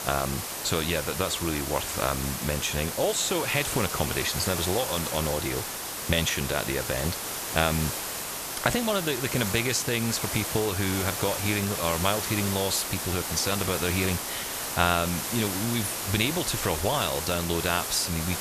Um, so yeah, that, that's really worth um, mentioning. Also, headphone accommodations. There was a lot on, on audio mentioned at the event. Um, I think one of the, the kind of biggest things for people who have got hearing or mild hearing loss, people who are concerned about their hearing, um, you know, we've been able to for a while download apps. I mean, we